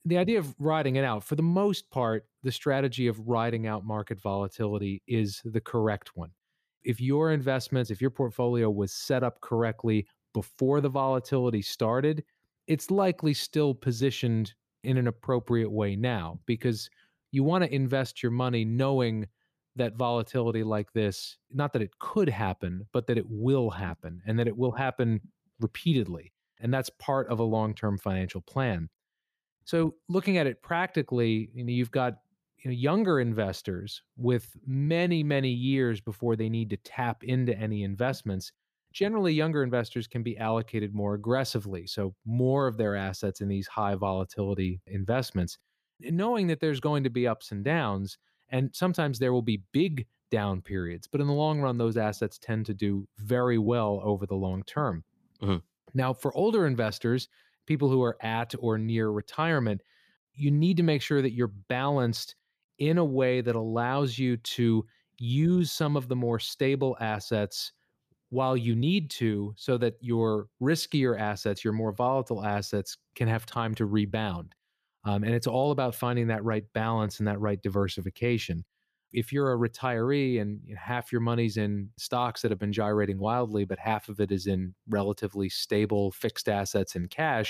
the idea of riding it out, for the most part, the strategy of riding out market volatility is the correct one. If your investments, if your portfolio was set up correctly, before the volatility started, it's likely still positioned in an appropriate way now because you want to invest your money knowing that volatility like this, not that it could happen, but that it will happen and that it will happen repeatedly. And that's part of a long term financial plan. So, looking at it practically, you know, you've got you know, younger investors with many, many years before they need to tap into any investments. Generally, younger investors can be allocated more aggressively. So, more of their assets in these high volatility investments, knowing that there's going to be ups and downs. And sometimes there will be big down periods. But in the long run, those assets tend to do very well over the long term. Uh-huh. Now, for older investors, people who are at or near retirement, you need to make sure that you're balanced in a way that allows you to use some of the more stable assets. While you need to, so that your riskier assets, your more volatile assets, can have time to rebound, um, and it's all about finding that right balance and that right diversification. If you're a retiree and half your money's in stocks that have been gyrating wildly, but half of it is in relatively stable fixed assets and